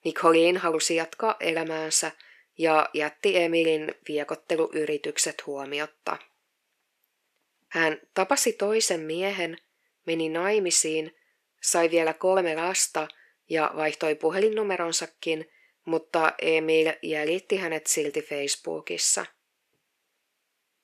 Nikoliin halusi jatkaa elämäänsä ja jätti Emilin viekotteluyritykset huomiotta. Hän tapasi toisen miehen, meni naimisiin, sai vielä kolme lasta ja vaihtoi puhelinnumeronsakin, mutta Emil jäljitti hänet silti Facebookissa.